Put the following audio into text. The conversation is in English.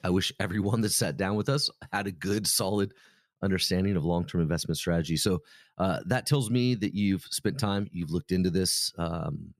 I-, I wish everyone that sat down with us had a good solid understanding of long-term investment strategies so uh, that tells me that you've spent time you've looked into this um,